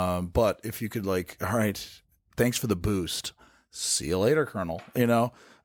but if you could like, all right, thanks for the boost. See you later, Colonel. You know,